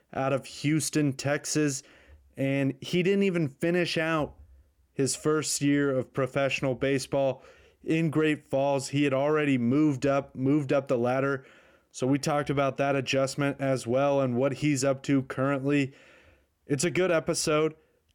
out of Houston, Texas. And he didn't even finish out his first year of professional baseball in Great Falls. He had already moved up, moved up the ladder. So we talked about that adjustment as well and what he's up to currently. It's a good episode.